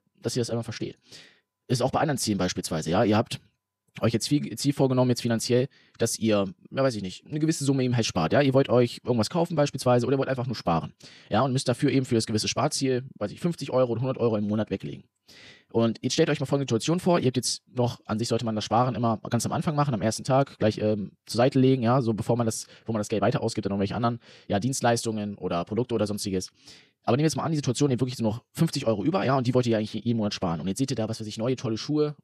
dass ihr das einmal versteht. Ist auch bei anderen Zielen beispielsweise, ja, ihr habt euch jetzt viel Ziel vorgenommen, jetzt finanziell, dass ihr ja, weiß ich nicht, eine gewisse Summe eben halt spart, ja, ihr wollt euch irgendwas kaufen beispielsweise oder ihr wollt einfach nur sparen, ja, und müsst dafür eben für das gewisse Sparziel, weiß ich, 50 Euro oder 100 Euro im Monat weglegen. Und jetzt stellt euch mal folgende Situation vor, ihr habt jetzt noch, an sich sollte man das Sparen immer ganz am Anfang machen, am ersten Tag, gleich ähm, zur Seite legen, ja, so bevor man das, wo man das Geld weiter ausgibt noch irgendwelche anderen ja, Dienstleistungen oder Produkte oder sonstiges. Aber nehmen wir jetzt mal an, die Situation nehmt wirklich so noch 50 Euro über, ja, und die wollte ihr eigentlich jeden Monat sparen. Und jetzt seht ihr da, was für sich neue tolle Schuhe.